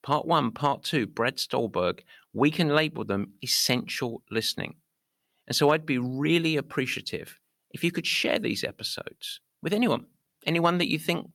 part one, part two, Brad Stolberg, we can label them essential listening. And so, I'd be really appreciative if you could share these episodes with anyone. Anyone that you think